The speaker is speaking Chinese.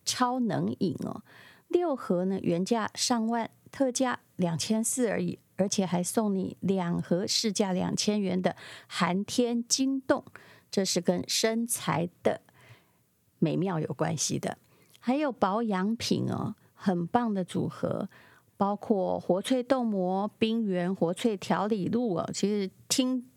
超能饮哦，六盒呢原价上万，特价两千四而已，而且还送你两盒市价两千元的寒天金冻，这是跟身材的美妙有关系的。还有保养品哦，很棒的组合。包括活萃豆膜冰原活萃调理露哦，其实听